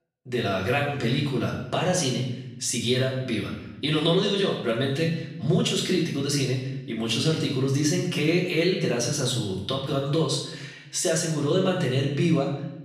de la gran película para cine siguiera viva. Y no, no lo digo yo, realmente muchos críticos de cine y muchos artículos dicen que él, gracias a su Top Gun 2, se aseguró de mantener viva